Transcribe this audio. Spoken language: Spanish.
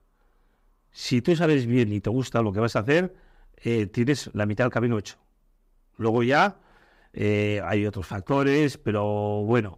Si tú sabes bien y te gusta lo que vas a hacer, eh, tienes la mitad del camino hecho. Luego ya eh, hay otros factores, pero bueno,